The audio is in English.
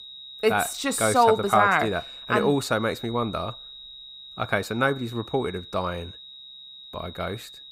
that just so have the bizarre. Power to do that. And, and it also makes me wonder. Okay, so nobody's reported of dying by a ghost,